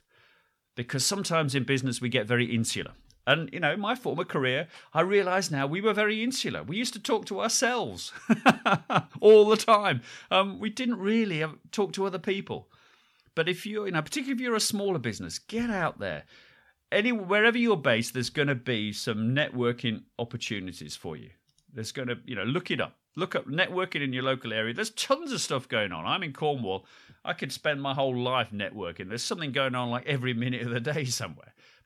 because sometimes in business we get very insular. And, you know, my former career, I realize now we were very insular. We used to talk to ourselves all the time. Um, we didn't really talk to other people. But if you're, you know, particularly if you're a smaller business, get out there. Any, wherever you're based, there's going to be some networking opportunities for you. There's going to, you know, look it up. Look up networking in your local area. There's tons of stuff going on. I'm in Cornwall. I could spend my whole life networking. There's something going on like every minute of the day somewhere.